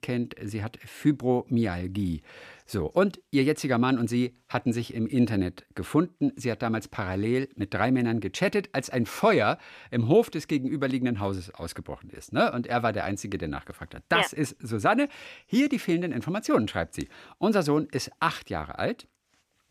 kennt. Sie hat Fibromyalgie. So, und ihr jetziger Mann und sie hatten sich im Internet gefunden. Sie hat damals parallel mit drei Männern gechattet, als ein Feuer im Hof des gegenüberliegenden Hauses ausgebrochen ist. Und er war der Einzige, nachgefragt hat. Das ja. ist Susanne. Hier die fehlenden Informationen, schreibt sie. Unser Sohn ist acht Jahre alt